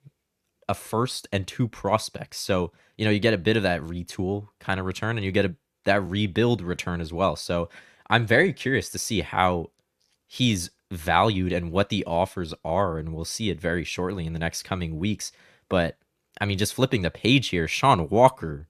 a first and two prospects. So, you know, you get a bit of that retool kind of return and you get a that rebuild return as well. So, I'm very curious to see how he's valued and what the offers are and we'll see it very shortly in the next coming weeks, but I mean, just flipping the page here, Sean Walker